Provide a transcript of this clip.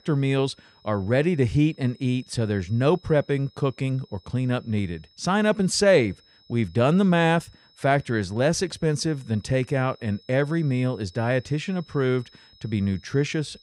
meals. Are ready to heat and eat, so there's no prepping, cooking, or cleanup needed. Sign up and save. We've done the math. Factor is less expensive than takeout, and every meal is dietitian-approved to be nutritious